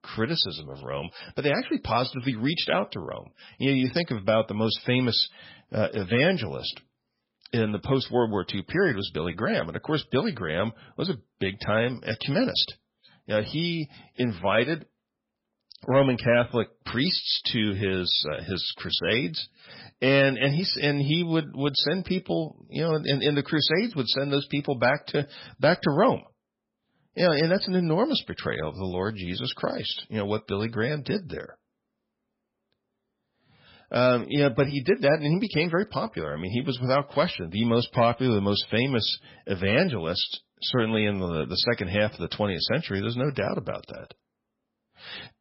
Criticism of Rome, but they actually positively reached out to Rome. You know, you think about the most famous uh, evangelist in the post World War II period was Billy Graham. And of course, Billy Graham was a big time ecumenist. You know, he invited Roman Catholic priests to his, uh, his crusades and, and he and he would, would send people, you know, and, and the crusades would send those people back to, back to Rome. You know, and that's an enormous betrayal of the Lord Jesus Christ, you know what Billy Graham did there. Um, you know, but he did that and he became very popular. I mean he was without question. the most popular, the most famous evangelist, certainly in the, the second half of the 20th century, there's no doubt about that.